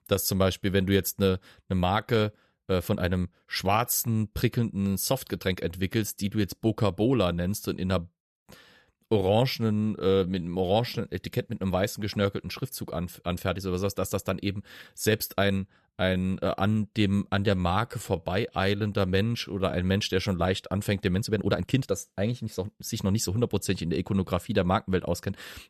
dass zum Beispiel, wenn du jetzt eine, eine Marke äh, von einem schwarzen, prickelnden Softgetränk entwickelst, die du jetzt Boca Bola nennst und in einer orangenen äh, mit einem orangenen Etikett mit einem weißen geschnörkelten Schriftzug an, anfertigst oder sowas, dass das dann eben selbst ein ein äh, an dem an der Marke vorbeieilender Mensch oder ein Mensch, der schon leicht anfängt dement zu werden oder ein Kind, das eigentlich nicht so sich noch nicht so hundertprozentig in der ikonografie der Markenwelt auskennt,